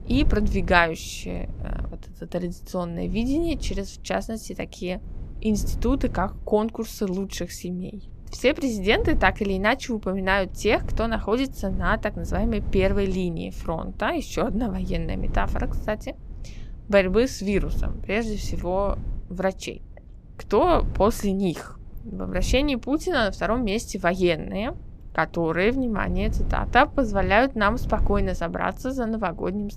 и продвигающая вот это традиционное видение через, в частности, такие институты, как конкурсы лучших семей. Все президенты так или иначе упоминают тех, кто находится на так называемой первой линии фронта. Еще одна военная метафора, кстати борьбы с вирусом, прежде всего врачей. Кто после них? В обращении Путина на втором месте военные, которые, внимание, цитата, позволяют нам спокойно собраться за новогодним